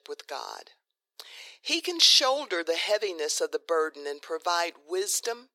with God. He can shoulder the heaviness of the burden and provide wisdom,